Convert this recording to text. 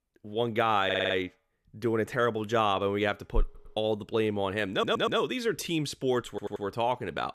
one guy doing a terrible job and we have to put all the blame on him. No, these are team sports we're talking